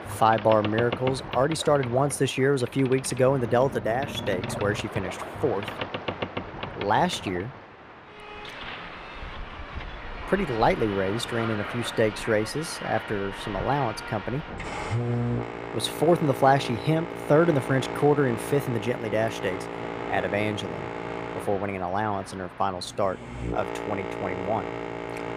Five Bar Miracles already started once this year it was a few weeks ago in the Delta Dash Stakes, where she finished fourth. Last year, pretty lightly raised, ran in a few stakes races after some allowance company. Was fourth in the flashy Hemp, third in the French Quarter, and fifth in the Gently Dash Stakes at Evangeline, before winning an allowance in her final start of 2021.